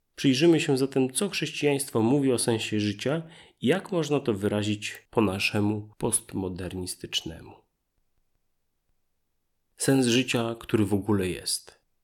Przyjrzymy się zatem, co chrześcijaństwo mówi o sensie życia i jak można to wyrazić po naszemu postmodernistycznemu. Sens życia, który w ogóle jest.